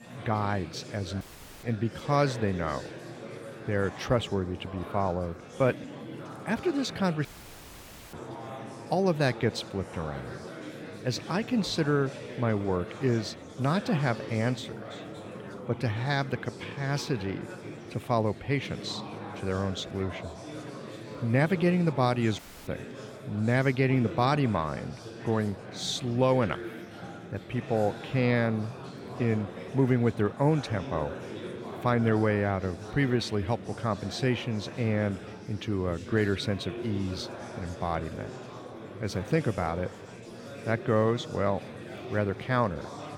guides as knowing, and because they know, they're trustworthy to be followed. But after this conversation Karin, all of that gets flipped around, as I consider my work is not to have answers. But to have the capacity to follow patients to their own solution. Navigating the body is thing. Navigating the body mind going slow enough that people can, in moving with their own tempo, find their way out of previously helpful compensations and into a greater sense of ease and embodiment. As I think about it, that goes, well, rather counter